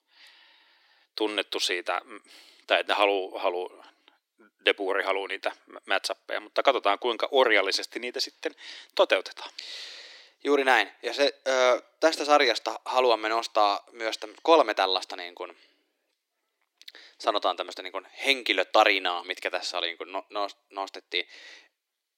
tunnettu siitä, tai että haluaa halu, Debuuri haluaa niitä matchuppeja, mutta katsotaan kuinka orjallisesti niitä sitten toteutetaan. Juuri näin. Ja se, ö, tästä sarjasta haluamme nostaa myös kolme tällaista, niin kun, sanotaan niin kun, henkilötarinaa, mitkä tässä oli, niin kun, no, nostettiin.